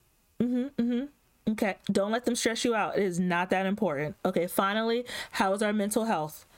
mm-hmm okay don't let them stress you out it is not that important okay finally how is our mental health